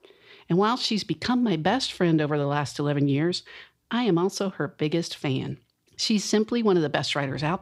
And while she's become my best friend over the last 11 years, I am also her biggest fan. She's simply one of the best writers out